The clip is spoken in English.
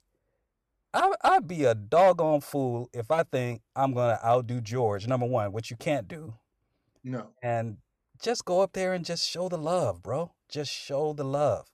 I'd be a doggone fool if I think I'm going to outdo George, number one, what you can't do. No. And just go up there and just show the love, bro. Just show the love.